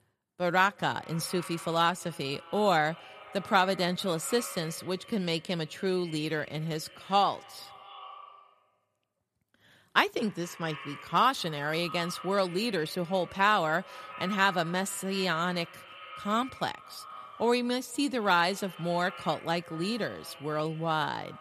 Baraka in Sufi philosophy, or the providential assistance which can make him a true leader in his cult. I think this might be cautionary against world leaders who hold power and have a messianic complex, or we must see the rise of more cult like leaders worldwide.